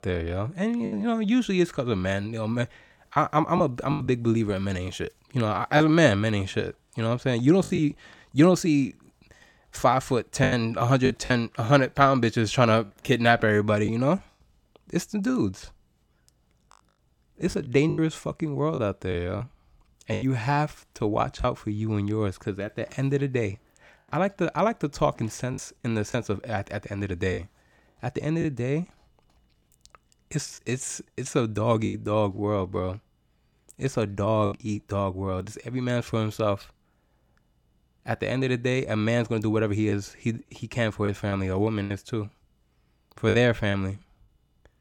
there yo. and you know usually it's because of men you know man i'm ai I'm a big believer in men ain't shit you know as a man men ain't shit you know what i'm saying you don't see you don't see five foot ten a hundred ten a hundred bitches trying to kidnap everybody you know it's the dudes it's a dangerous fucking world out there yeah. and you have to watch out for you and yours because at the end of the day i like the i like to talk in sense in the sense of at at the end of the day at the end of the day it's it's it's a dog-eat-dog dog world bro it's a dog-eat-dog dog world it's every man for himself at the end of the day a man's going to do whatever he is he he can for his family A woman is too for their family